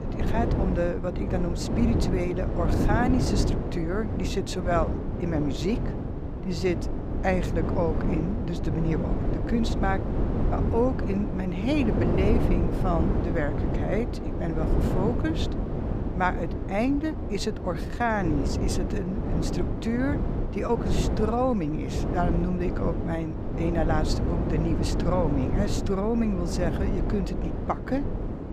Het gaat om de, wat ik dan noem, spirituele, organische structuur. Die zit zowel in mijn muziek, die zit eigenlijk ook in dus de manier waarop ik de kunst maak, maar ook in mijn hele beleving van de werkelijkheid. Ik ben wel gefocust. Maar uiteindelijk is het organisch, is het een, een structuur die ook een stroming is. Daarom noemde ik ook mijn ene laatste boek de nieuwe stroming. Stroming wil zeggen, je kunt het niet pakken,